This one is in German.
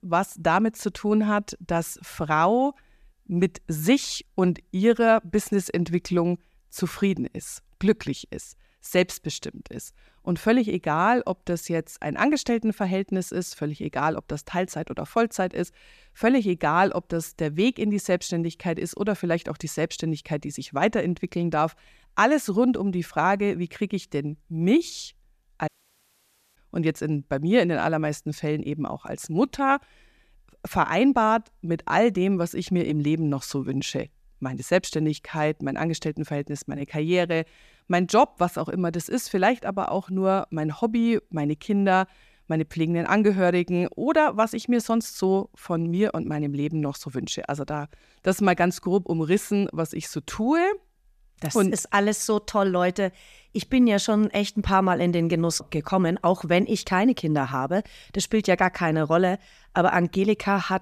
was damit zu tun hat, dass Frau mit sich und ihrer Businessentwicklung zufrieden ist glücklich ist, selbstbestimmt ist. Und völlig egal, ob das jetzt ein Angestelltenverhältnis ist, völlig egal, ob das Teilzeit oder Vollzeit ist, völlig egal, ob das der Weg in die Selbstständigkeit ist oder vielleicht auch die Selbstständigkeit, die sich weiterentwickeln darf, alles rund um die Frage, wie kriege ich denn mich als und jetzt in, bei mir in den allermeisten Fällen eben auch als Mutter vereinbart mit all dem, was ich mir im Leben noch so wünsche meine Selbstständigkeit, mein Angestelltenverhältnis, meine Karriere, mein Job, was auch immer das ist, vielleicht aber auch nur mein Hobby, meine Kinder, meine pflegenden Angehörigen oder was ich mir sonst so von mir und meinem Leben noch so wünsche. Also da das ist mal ganz grob umrissen, was ich so tue. Das und ist alles so toll, Leute. Ich bin ja schon echt ein paar Mal in den Genuss gekommen, auch wenn ich keine Kinder habe. Das spielt ja gar keine Rolle. Aber Angelika